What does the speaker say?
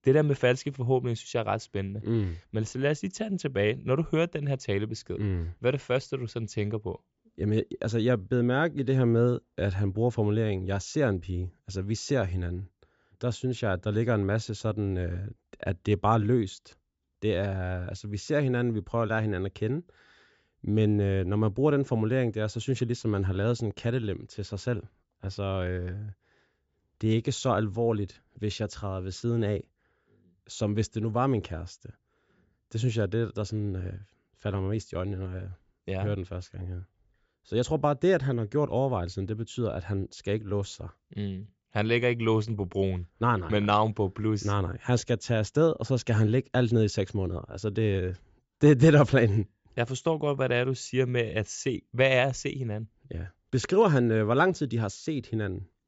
det der med falske forhåbninger, synes jeg er ret spændende. Mm. Men så lad os lige tage den tilbage. Når du hører den her talebesked, mm. hvad er det første, du sådan tænker på? Jamen, altså, jeg er blevet i det her med, at han bruger formuleringen, jeg ser en pige, altså, vi ser hinanden. Der synes jeg, at der ligger en masse sådan, øh, at det er bare løst. Det er, altså, vi ser hinanden, vi prøver at lære hinanden at kende. Men øh, når man bruger den formulering der, så synes jeg ligesom, at man har lavet sådan en kattelem til sig selv. Altså, øh, det er ikke så alvorligt, hvis jeg træder ved siden af, som hvis det nu var min kæreste. Det synes jeg, det er, der sådan, øh, falder mig mest i øjnene, når jeg ja. hører den første gang her. Så jeg tror bare, det, at han har gjort overvejelsen, det betyder, at han skal ikke låse sig. Mm. Han lægger ikke låsen på brugen, Nej, nej. Men ja. navn på plus. Nej, nej. Han skal tage afsted, og så skal han lægge alt ned i seks måneder. Altså, det, det er det, der er planen. Jeg forstår godt, hvad det er, du siger med at se. Hvad er at se hinanden? Ja. Beskriver han, øh, hvor lang tid de har set hinanden?